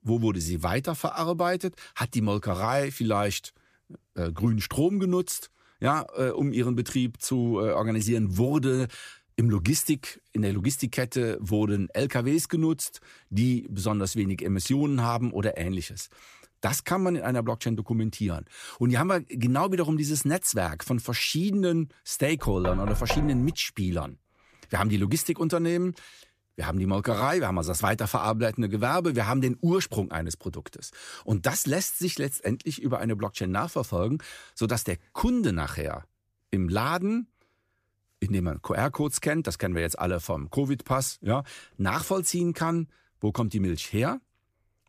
Wo wurde sie weiterverarbeitet? Hat die Molkerei vielleicht äh, grünen Strom genutzt, ja, äh, um ihren Betrieb zu äh, organisieren? Wurde im Logistik, in der Logistikkette wurden LKWs genutzt, die besonders wenig Emissionen haben oder ähnliches? Das kann man in einer Blockchain dokumentieren. Und hier haben wir genau wiederum dieses Netzwerk von verschiedenen Stakeholdern oder verschiedenen Mitspielern. Wir haben die Logistikunternehmen, wir haben die Molkerei, wir haben also das weiterverarbeitende Gewerbe, wir haben den Ursprung eines Produktes. Und das lässt sich letztendlich über eine Blockchain nachverfolgen, sodass der Kunde nachher im Laden, indem man QR-Codes kennt, das kennen wir jetzt alle vom Covid-Pass, ja, nachvollziehen kann, wo kommt die Milch her.